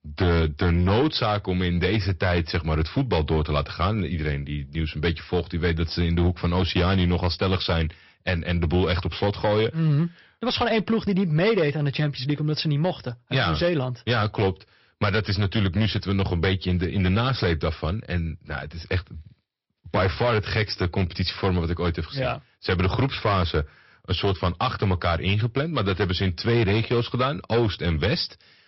de, de noodzaak om in deze tijd zeg maar, het voetbal door te laten gaan. Iedereen die het nieuws een beetje volgt, die weet dat ze in de hoek van Oceanië nogal stellig zijn. En, en de boel echt op slot gooien. Uh-huh. Er was gewoon één ploeg die niet meedeed aan de Champions League omdat ze niet mochten. Nieuw-Zeeland. Ja, ja, klopt. Maar dat is natuurlijk... nu zitten we nog een beetje in de, in de nasleep daarvan. En nou, het is echt... by far het gekste competitievormen wat ik ooit heb gezien. Ja. Ze hebben de groepsfase... een soort van achter elkaar ingepland. Maar dat hebben ze in twee regio's gedaan. Oost en West.